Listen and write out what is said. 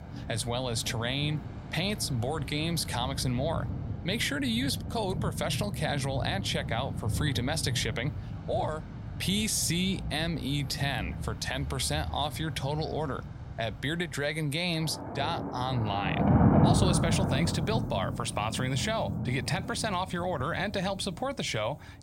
as well as terrain, paints, board games, comics, and more. Make sure to use code ProfessionalCASual at checkout for free domestic shipping or PCME10 for 10% off your total order at beardeddragongames.online also a special thanks to built bar for sponsoring the show to get 10% off your order and to help support the show